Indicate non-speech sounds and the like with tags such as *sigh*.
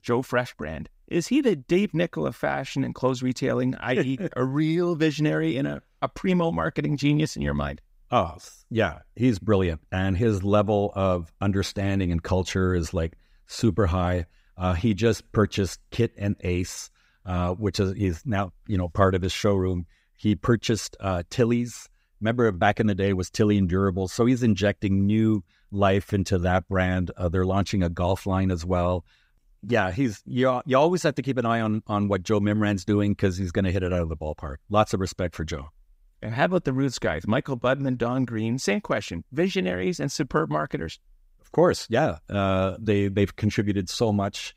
Joe Fresh brand. Is he the Dave Nickel of fashion and clothes retailing, i.e., *laughs* a real visionary and a, a primo marketing genius in your mind? Oh yeah, he's brilliant. And his level of understanding and culture is like super high. Uh, he just purchased Kit and Ace. Uh, which is, he's now, you know, part of his showroom. He purchased, uh, Tilly's. Remember back in the day was Tilly Endurable. So he's injecting new life into that brand. Uh, they're launching a golf line as well. Yeah. He's, you, you always have to keep an eye on, on what Joe Mimran's doing. Cause he's going to hit it out of the ballpark. Lots of respect for Joe. And how about the Roots guys? Michael Budman, Don Green, same question. Visionaries and superb marketers. Of course. Yeah. Uh, they, they've contributed so much